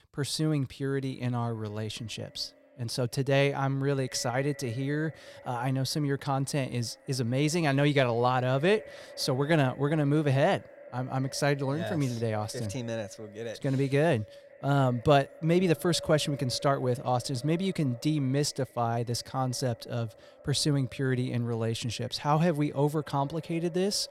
pursuing purity in our relationships. And so today, I'm really excited to hear. Uh, I know some of your content is is amazing. I know you got a lot of it. So we're gonna we're gonna move ahead. I'm excited to learn yes. from you today, Austin. Fifteen minutes, we'll get it. It's going to be good. Um, but maybe the first question we can start with, Austin, is maybe you can demystify this concept of pursuing purity in relationships. How have we overcomplicated this